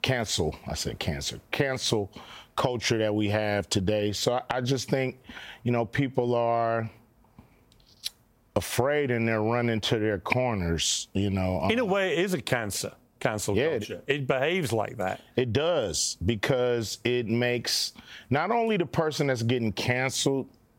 Cancel, I said cancer. Cancel culture that we have today. So I, I just think, you know, people are afraid and they're running to their corners, you know. Um. In a way, it is a cancer. Yeah, it, it behaves like that. It does because it makes not only the person that's getting